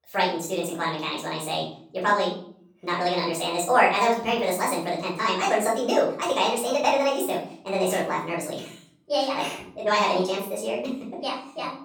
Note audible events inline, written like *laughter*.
frighten students in quantum mechanics. When I say you're probably not really going to understand this, or as I was preparing for this lesson for the tenth time, I learned something new. I think I understand it better than I used to. And then they sort of laugh nervously. Yeah, yeah. *laughs* like, do I have any chance this year? *laughs* yeah, yeah.